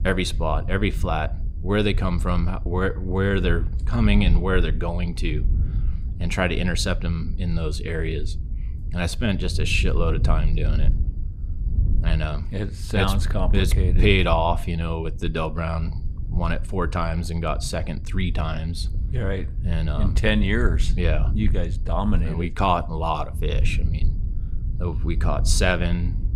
every spot, every flat, where they come from, where, where they're coming and where they're going to, and try to intercept them in those areas. And I spent just a shitload of time doing it. And uh, it sounds it's, complicated. It's paid off, you know, with the Dell Brown. Won it four times and got second three times. Yeah, right. And uh, in ten years, yeah, you guys dominated. And we caught a lot of fish. I mean, we caught seven.